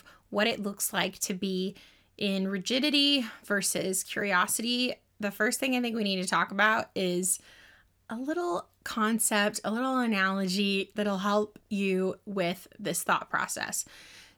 what it looks like to be in rigidity versus curiosity. The first thing I think we need to talk about is a little concept, a little analogy that'll help you with this thought process.